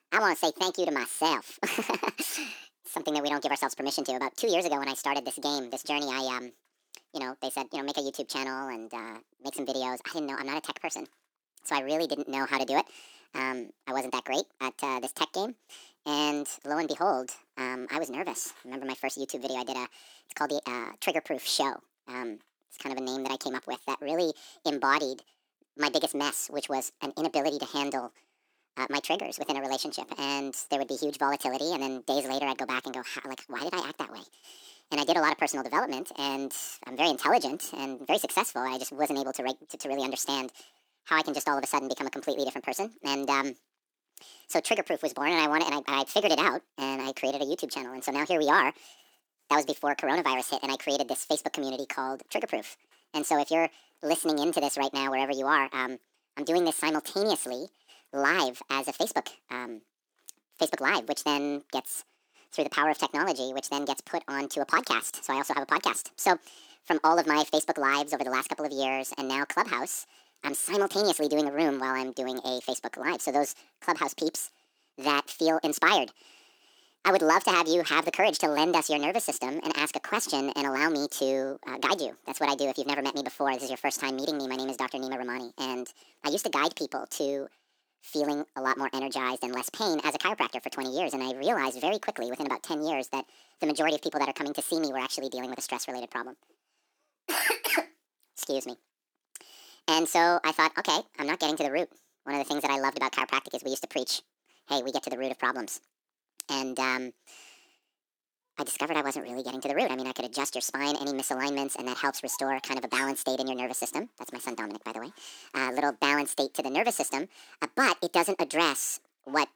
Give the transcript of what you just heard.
I want to say thank you to myself. it's something that we don't give ourselves permission to. About two years ago, when I started this game, this journey, I um You know, they said, you know, make a YouTube channel and uh, make some videos. I didn't know. I'm not a tech person. So I really didn't know how to do it. Um, I wasn't that great at uh, this tech game. And lo and behold, um, I was nervous. Remember my first YouTube video? I did a, it's called the uh, Trigger Proof Show. Um, It's kind of a name that I came up with that really embodied my biggest mess which was an inability to handle uh, my triggers within a relationship and there would be huge volatility and then days later i'd go back and go how? like why did i act that way and i did a lot of personal development and i'm very intelligent and very successful and i just wasn't able to write to, to really understand how i can just all of a sudden become a completely different person and um so trigger proof was born and i wanted and I, and I figured it out and i created a youtube channel and so now here we are that was before coronavirus hit and i created this facebook community called trigger proof and so if you're listening into this right now wherever you are um, i'm doing this simultaneously live as a facebook um, facebook live which then gets through the power of technology, which then gets put onto a podcast. So, I also have a podcast. So, from all of my Facebook lives over the last couple of years and now Clubhouse, I'm simultaneously doing a room while I'm doing a Facebook live. So, those Clubhouse peeps that feel inspired. I would love to have you have the courage to lend us your nervous system and ask a question and allow me to uh, guide you. That's what I do. If you've never met me before, this is your first time meeting me. My name is Dr. Nima Romani. And I used to guide people to feeling a lot more energized and less pain as a chiropractor for 20 years. And I realized very quickly within about 10 years that. The majority of people that are coming to see me were actually dealing with a stress related problem. Excuse me. And so I thought, okay, I'm not getting to the root. One of the things that I loved about chiropractic is we used to preach hey, we get to the root of problems. And, um, I discovered I wasn't really getting to the root. I mean, I could adjust your spine any misalignments and that helps restore kind of a balanced state in your nervous system. That's my son Dominic by the way. A uh, little balanced state to the nervous system, uh, but it doesn't address what